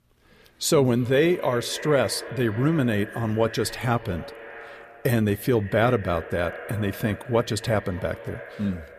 So, when they are stressed, they ruminate on what just happened and they feel bad about that. And they think, What just happened back there?